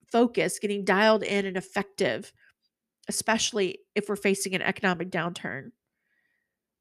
focused, getting dialed in and effective, especially if we're facing an economic downturn.